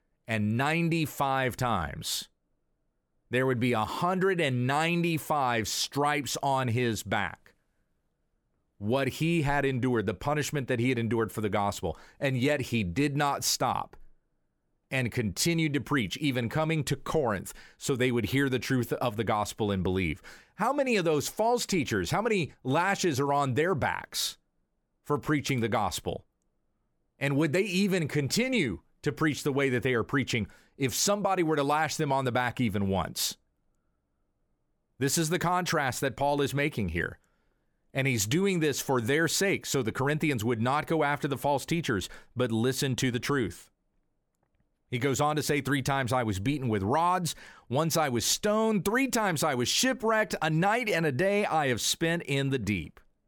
times. there would be a 195 stripes on his back what he had endured the punishment that he had endured for the gospel and yet he did not stop. And continued to preach, even coming to Corinth, so they would hear the truth of the gospel and believe. How many of those false teachers, how many lashes are on their backs for preaching the gospel? And would they even continue to preach the way that they are preaching if somebody were to lash them on the back even once? This is the contrast that Paul is making here. And he's doing this for their sake, so the Corinthians would not go after the false teachers, but listen to the truth. He goes on to say, Three times I was beaten with rods, once I was stoned, three times I was shipwrecked, a night and a day I have spent in the deep.